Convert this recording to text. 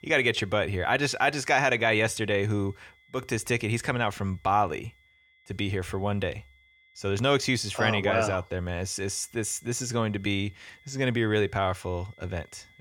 you got to get your butt here. I just, I just got had a guy yesterday who booked his ticket. He's coming out from Bali to be here for one day. So there's no excuses for oh, any wow. guys out there, man. It's, it's this, this is going to be, this is going to be a really powerful event,